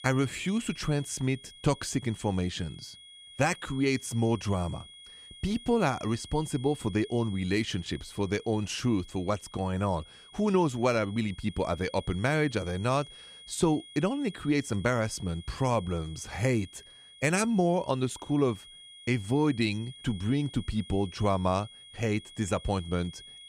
I refuse to transmit toxic informations. That creates more drama. People are responsible for their own relationships, for their own truth, for what's going on. Who knows what are really people? Are they open marriage? Are they not? So it only creates embarrassment, problems, hate. And I'm more on the school of avoiding to bring to people drama, hate, disappointment,